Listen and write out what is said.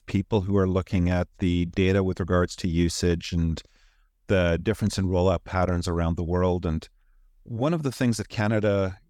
people who are looking at the data with regards to usage and the difference in rollout patterns around the world. And one of the things that Canada,